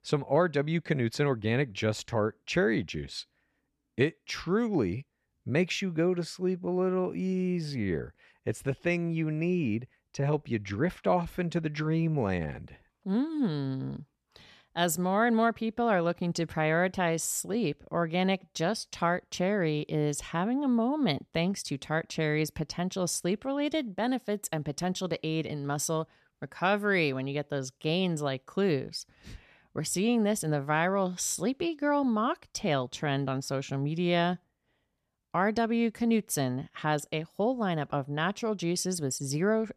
some R.W. Knudsen Organic Just Tart Cherry Juice. It truly makes you go to sleep a little easier. It's the thing you need to help you drift off into the dreamland. Mmm. As more and more people are looking to prioritize sleep, organic just tart cherry is having a moment thanks to tart cherry's potential sleep-related benefits and potential to aid in muscle recovery when you get those gains like clues. We're seeing this in the viral sleepy girl mocktail trend on social media. RW Knutsen has a whole lineup of natural juices with zero